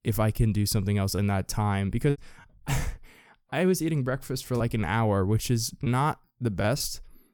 if I can do something else in that time because I was eating breakfast for like an hour, which is not the best.